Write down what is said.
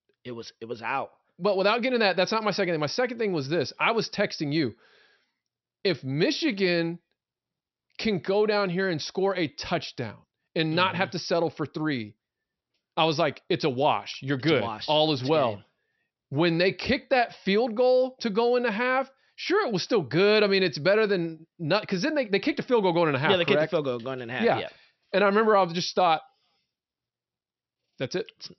out. It was it was out. But without getting into that, that's not my second thing. My second thing was this. I was texting you. If Michigan can go down here and score a touchdown and not mm-hmm. have to settle for three, I was like, it's a wash. You're it's good. A wash. All is Damn. well. When they kicked that field goal to go into half, sure it was still good. I mean, it's better than not because then they, they kicked a field goal going in a half. Yeah, they correct? kicked a the field goal going in half. Yeah. yeah. And I remember I just thought. That's it.